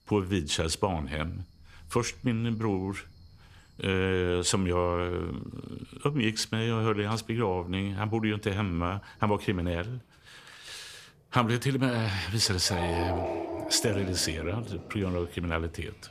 på Vidkärrs barnhem. Först min bror äh, som jag umgicks med och höll i hans begravning. Han bodde ju inte hemma. Han var kriminell. Han blev till och med, visade sig steriliserad på grund av kriminalitet.